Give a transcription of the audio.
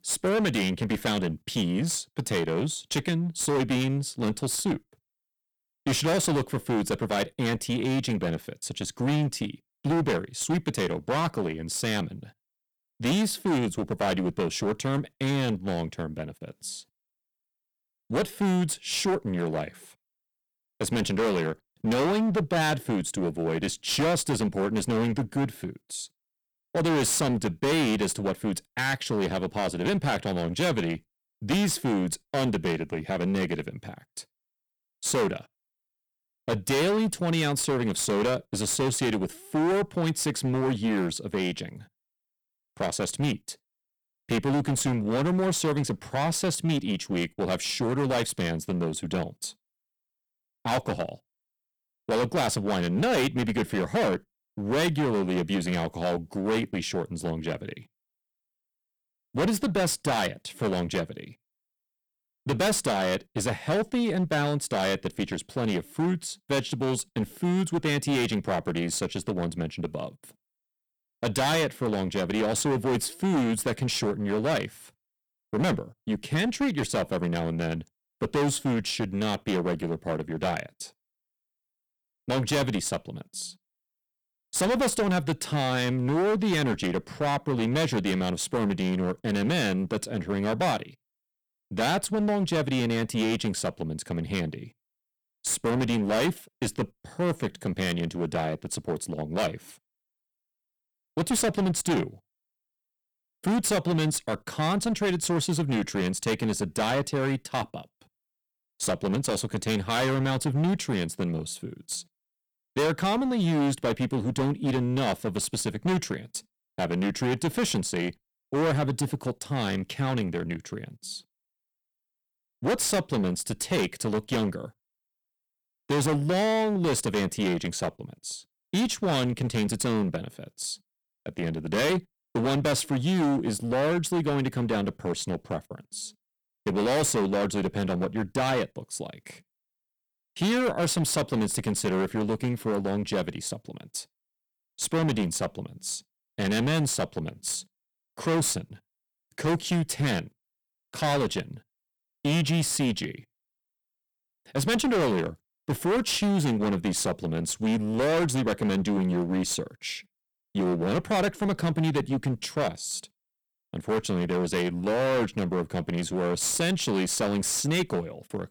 Spermidine can be found in peas, potatoes, chicken, soybeans, lentil soup. You should also look for foods that provide anti-aging benefits such as green tea, blueberries, sweet potato, broccoli, and salmon. These foods will provide you with both short-term and long-term benefits. What foods shorten your life? As mentioned earlier, knowing the bad foods to avoid is just as important as knowing the good foods. While there is some debate as to what foods actually have a positive impact on longevity, these foods undebatedly have a negative impact. Soda A daily 20 ounce serving of soda is associated with 4.6 more years of aging. Processed meat. People who consume one or more servings of processed meat each week will have shorter lifespans than those who don't. Alcohol. While a glass of wine a night may be good for your heart, regularly abusing alcohol greatly shortens longevity. What is the best diet for longevity? The best diet is a healthy and balanced diet that features plenty of fruits, vegetables, and foods with anti aging properties, such as the ones mentioned above. A diet for longevity also avoids foods that can shorten your life. Remember, you can treat yourself every now and then, but those foods should not be a regular part of your diet. Longevity supplements. Some of us don't have the time nor the energy to properly measure the amount of spermidine or NMN that's entering our body. That's when longevity and anti aging supplements come in handy. Spermidine Life is the perfect companion to a diet that supports long life. What do supplements do? Food supplements are concentrated sources of nutrients taken as a dietary top up. Supplements also contain higher amounts of nutrients than most foods. They are commonly used by people who don't eat enough of a specific nutrient, have a nutrient deficiency, or have a difficult time counting their nutrients. What supplements to take to look younger? There's a long list of anti aging supplements, each one contains its own benefits. At the end of the day, the one best for you is largely going to come down to personal preference. It will also largely depend on what your diet looks like. Here are some supplements to consider if you're looking for a longevity supplement spermidine supplements, NMN supplements, Crocin, CoQ10, Collagen, EGCG. As mentioned earlier, before choosing one of these supplements, we largely recommend doing your research. You will want a product from a company that you can trust. Unfortunately, there is a large number of companies who are essentially selling snake oil for a